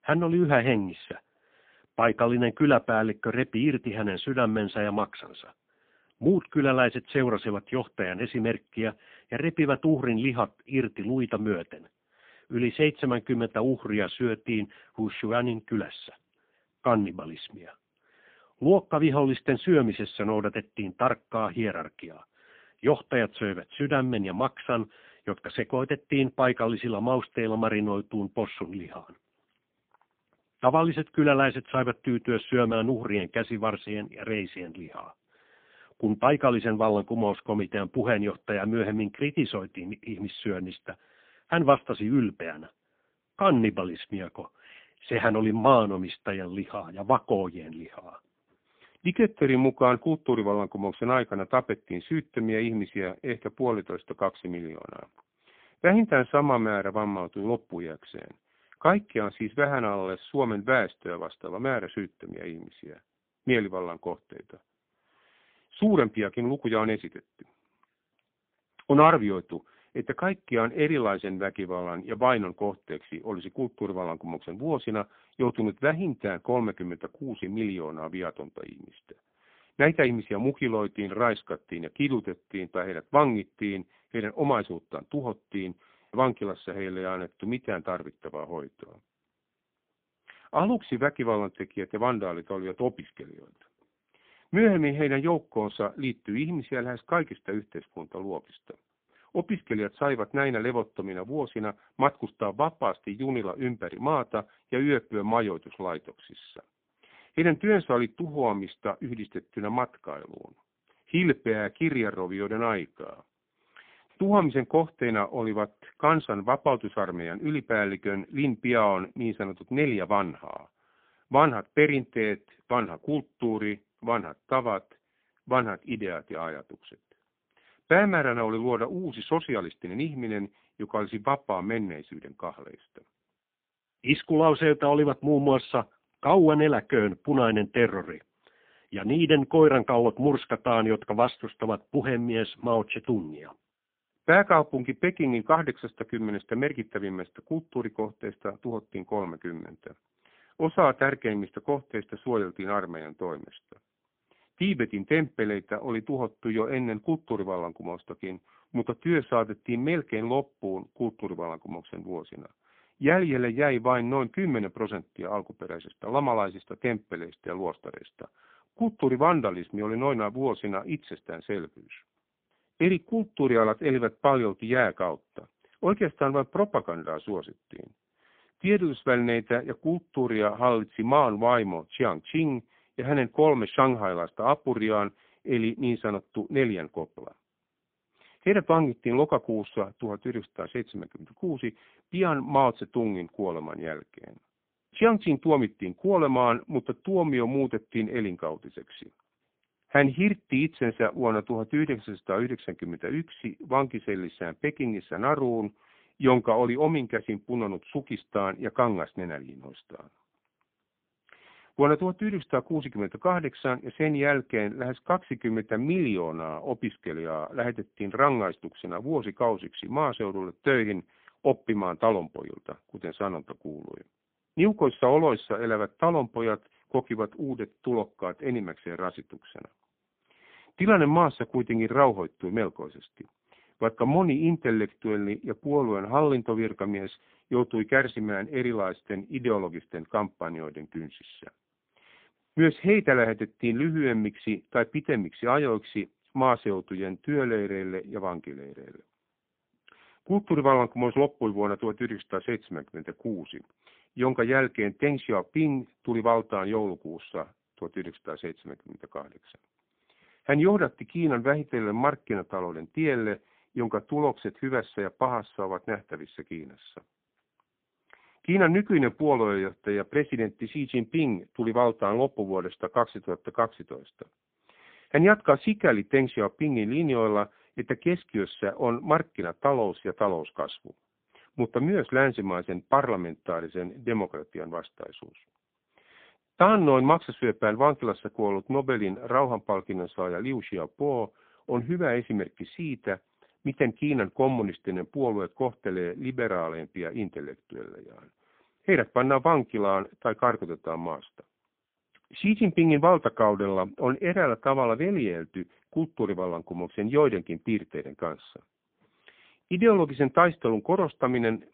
Hän oli yhä hengissä. Paikallinen kyläpäällikkö repi irti hänen sydämensä ja maksansa. Muut kyläläiset seurasivat johtajan esimerkkiä ja repivät uhrin lihat irti luita myöten. Yli 70 uhria syötiin Hushuanin kylässä. Kannibalismia. Luokkavihollisten syömisessä noudatettiin tarkkaa hierarkiaa. Johtajat söivät sydämen ja maksan, jotka sekoitettiin paikallisilla mausteilla marinoituun possun lihaan. Tavalliset kyläläiset saivat tyytyä syömään uhrien käsivarsien ja reisien lihaa. Kun paikallisen vallankumouskomitean puheenjohtaja myöhemmin kritisoitiin ihmissyönnistä, hän vastasi ylpeänä. Kannibalismiako, sehän oli maanomistajan lihaa ja vakojen lihaa. Diketterin mukaan kulttuurivallankumouksen aikana tapettiin syyttömiä ihmisiä ehkä puolitoista kaksi miljoonaa. Vähintään sama määrä vammautui loppujakseen, kaikkea on siis vähän alle Suomen väestöä vastaava määrä syyttömiä ihmisiä, mielivallan kohteita. Suurempiakin lukuja on esitetty. On arvioitu, että kaikkiaan erilaisen väkivallan ja vainon kohteeksi olisi kulttuurivallankumouksen vuosina joutunut vähintään 36 miljoonaa viatonta ihmistä. Näitä ihmisiä mukiloitiin, raiskattiin ja kidutettiin tai heidät vangittiin, heidän omaisuuttaan tuhottiin ja vankilassa heille ei annettu mitään tarvittavaa hoitoa. Aluksi väkivallan tekijät ja vandaalit olivat opiskelijoita. Myöhemmin heidän joukkoonsa liittyy ihmisiä lähes kaikista yhteiskuntaluokista. Opiskelijat saivat näinä levottomina vuosina matkustaa vapaasti junilla ympäri maata ja yöpyä majoituslaitoksissa. Heidän työnsä oli tuhoamista yhdistettynä matkailuun. Hilpeää kirjarovioiden aikaa. Tuhamisen kohteina olivat kansan vapautusarmeijan ylipäällikön Lin Piaon niin sanotut neljä vanhaa. Vanhat perinteet, vanha kulttuuri, Vanhat tavat, vanhat ideat ja ajatukset. Päämääränä oli luoda uusi sosialistinen ihminen, joka olisi vapaa menneisyyden kahleista. Iskulauseilta olivat muun muassa kauan eläköön punainen terrori, ja niiden koirankaulot murskataan, jotka vastustavat puhemies Mao Tse-Tungia. Pääkaupunki Pekingin 80 merkittävimmästä kulttuurikohteesta tuhottiin 30. Osa tärkeimmistä kohteista suojeltiin armeijan toimesta. Tiibetin temppeleitä oli tuhottu jo ennen kulttuurivallankumoustakin, mutta työ saatettiin melkein loppuun kulttuurivallankumouksen vuosina. Jäljelle jäi vain noin 10 prosenttia alkuperäisistä lamalaisista temppeleistä ja luostareista. Kulttuurivandalismi oli noina vuosina itsestäänselvyys. Eri kulttuurialat elivät paljolti jääkautta. Oikeastaan vain propagandaa suosittiin. Tiedotusvälineitä ja kulttuuria hallitsi maan vaimo Chiang-Ching. Ja hänen kolme shanghailaista apuriaan, eli niin sanottu neljän kopla. Heidät vangittiin lokakuussa 1976 pian Mao Zedungin kuoleman jälkeen. Jiang tuomittiin kuolemaan, mutta tuomio muutettiin elinkautiseksi. Hän hirtti itsensä vuonna 1991 vankisellissään Pekingissä naruun, jonka oli omin käsin punonut sukistaan ja kangasnenäliinoistaan. Vuonna 1968 ja sen jälkeen lähes 20 miljoonaa opiskelijaa lähetettiin rangaistuksena vuosikausiksi maaseudulle töihin oppimaan talonpojilta, kuten sanonta kuului. Niukoissa oloissa elävät talonpojat kokivat uudet tulokkaat enimmäkseen rasituksena. Tilanne maassa kuitenkin rauhoittui melkoisesti, vaikka moni intellektuelli ja puolueen hallintovirkamies joutui kärsimään erilaisten ideologisten kampanjoiden kynsissä. Myös heitä lähetettiin lyhyemmiksi tai pitemmiksi ajoiksi maaseutujen työleireille ja vankileireille. Kulttuurivallankumous loppui vuonna 1976, jonka jälkeen Teng Xiaoping tuli valtaan joulukuussa 1978. Hän johdatti Kiinan vähitellen markkinatalouden tielle, jonka tulokset hyvässä ja pahassa ovat nähtävissä Kiinassa. Kiinan nykyinen puoluejohtaja presidentti Xi Jinping tuli valtaan loppuvuodesta 2012. Hän jatkaa sikäli Teng Xiaopingin linjoilla, että keskiössä on markkinatalous ja talouskasvu, mutta myös länsimaisen parlamentaarisen demokratian vastaisuus. Taannoin maksasyöpään vankilassa kuollut Nobelin rauhanpalkinnon saaja Liu Xiaopo on hyvä esimerkki siitä, miten Kiinan kommunistinen puolue kohtelee liberaaleimpia intellektuellejaan. Heidät pannaan vankilaan tai karkotetaan maasta. Xi Jinpingin valtakaudella on eräällä tavalla veljelty kulttuurivallankumouksen joidenkin piirteiden kanssa. Ideologisen taistelun korostaminen